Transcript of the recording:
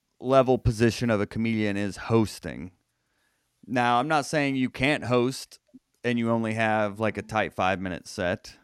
level position of a comedian is hosting now i'm not saying you can't host and you only have like a type five minute set